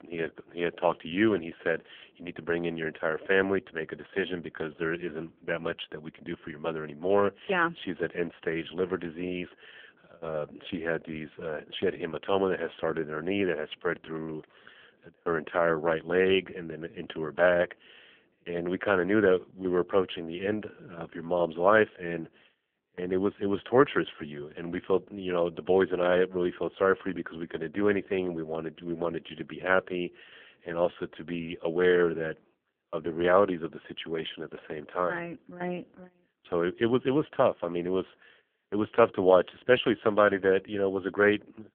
he had he had talked to you, and he said you need to bring in your entire family to make a decision because there isn't that much that we can do for your mother anymore. Yeah, she's at end stage liver disease. Uh, she had these uh, she had a hematoma that has started in her knee that has spread through her entire right leg and then into her back, and we kind of knew that we were approaching the end of your mom's life, and. And it was it was torturous for you. And we felt, you know, the boys and I really felt sorry for you because we couldn't do anything. We wanted we wanted you to be happy, and also to be aware that of the realities of the situation at the same time. Right, right, right. So it, it was it was tough. I mean, it was it was tough to watch, especially somebody that you know was a great.